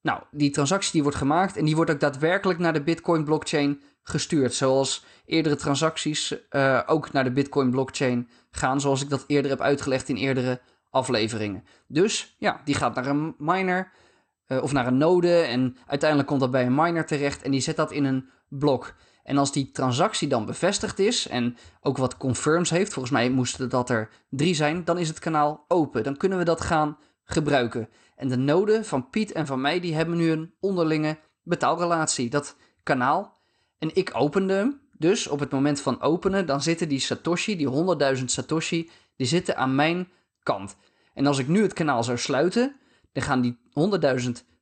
Nou die transactie die wordt gemaakt en die wordt ook daadwerkelijk naar de Bitcoin blockchain gestuurd. Zoals eerdere transacties uh, ook naar de Bitcoin blockchain gaan zoals ik dat eerder heb uitgelegd in eerdere afleveringen. Dus ja, die gaat naar een miner uh, of naar een node en uiteindelijk komt dat bij een miner terecht en die zet dat in een blok. En als die transactie dan bevestigd is en ook wat confirms heeft, volgens mij moesten dat er drie zijn, dan is het kanaal open. Dan kunnen we dat gaan gebruiken. En de node van Piet en van mij, die hebben nu een onderlinge betaalrelatie dat kanaal. En ik opende hem. Dus op het moment van openen, dan zitten die satoshi, die 100.000 satoshi, die zitten aan mijn Kant. En als ik nu het kanaal zou sluiten, dan gaan die